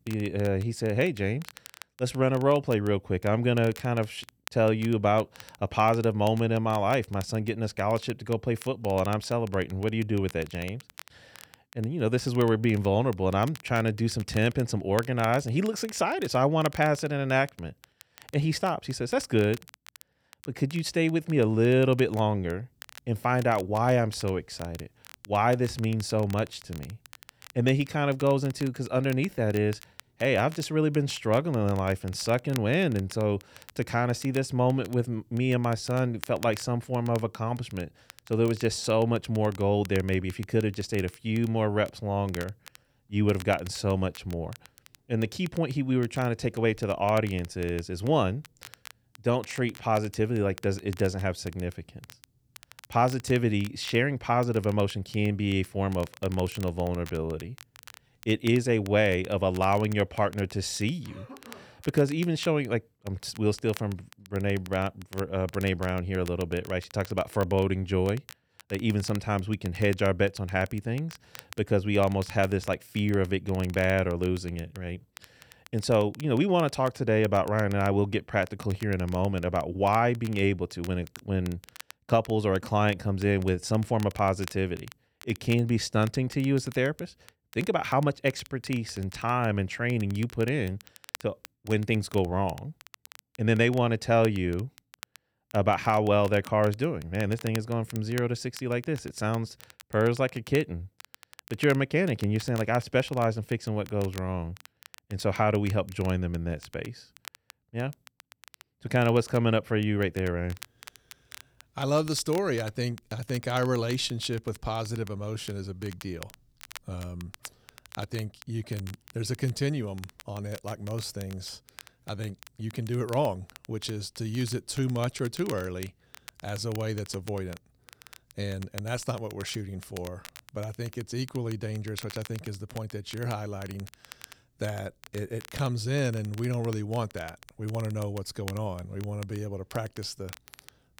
he said, "Hey, James, let's run a role play real quick. I'm gonna kind of." Sh- Tell you about a positive moment in my life. My son getting a scholarship to go play football and I'm celebrating. What do you do with that, James? And you know, this is where we're being vulnerable and I'm trying to do some temp and some organized. And he looks excited. So I want to pass it in an enactment. And he stops. He says, That's good. But could you stay with me a little bit longer and find out why I'm so excited? Why this means so much to me? And then he kind of goes into because underneath that is, Hey, I've just really been struggling in life and sucking wind, and so to kind of see this moment with me and my son felt like some form of accomplishment. So there was just so much more gold there. Maybe if you could have just stayed a few more reps longer, you would have gotten so much more. And the key point he, we were trying to take away to the audience is: is one, don't treat positivity like it doesn't have significance. Positivity, sharing positive emotion, can be a form of emotional vulnerability. It is a way of allowing your partner to see you, because even showing like we'll steal from Brene Brown, Brene Brown here a little bit, right? She talks about foreboding joy. That even sometimes we can hedge our bets on happy things because we almost have this like fear of it going bad or losing it, right? And so, you know, we want to talk today about Ryan and I will get practical here in a moment about why being able to when it, when couples or a client comes in with some form of positivity, it can be stunting to you as a therapist think about how much expertise and time and training you put in to when things go wrong and then they want to tell you about how well their car is doing man this thing is going from zero to sixty like this it sounds purrs like a kitten but you're a mechanic and you're saying like i specialize in fixing what goes wrong and so how do we help join them in that space yeah so kind of what's coming up for you right there ryan i love the story i think i think our relationship with positive emotion is a big deal um i think you can there's a continuum on it like most things i think you can do it wrong which is to use it too much or too early as a way that's avoidant and and that's not what we're shooting for but i think it's equally dangerous which i think is the point that you're highlighting that it it comes in and we don't really want that we want to know what's going on we want to be able to practice the